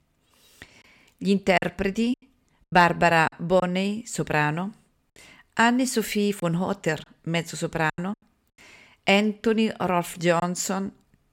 Gli interpreti Barbara Bonney, soprano Anne Sophie von Hotter, mezzo soprano Anthony Rolf Johnson,